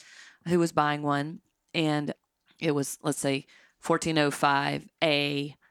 who was buying one, and it was, let's say, 1405 A